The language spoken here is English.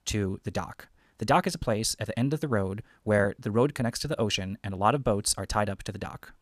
to the dock. The dock is a place at the end of the road where the road connects to the ocean, and a lot of boats are tied up to the dock.